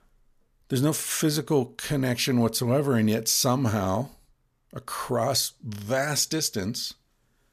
there's no physical connection whatsoever and yet somehow across vast distance